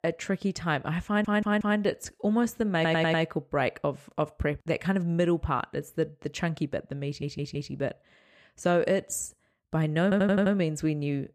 a tricky time. I find it's almost the make or break of of prep—that kind of middle part. It's the the chunky bit, the meaty bit. So it's by no means when you